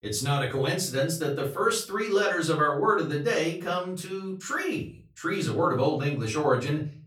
It's not a coincidence that the first three letters of our word of the day come to tree. Tree's a word of Old English origin,